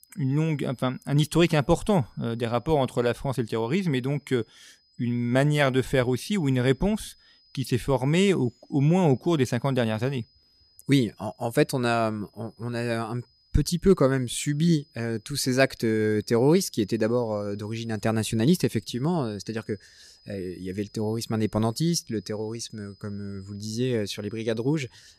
une longue enfin un historique important euh, des rapports entre la France et le terrorisme et donc euh, une manière de faire aussi ou une réponse qui s'est formée au, au moins au cours des 50 dernières années. Oui, en, en fait on a on, on a un Petit peu, quand même, subi euh, tous ces actes euh, terroristes qui étaient d'abord euh, d'origine internationaliste, effectivement. Euh, c'est-à-dire qu'il euh, y avait le terrorisme indépendantiste, le terrorisme, comme euh, vous le disiez, euh, sur les brigades rouges,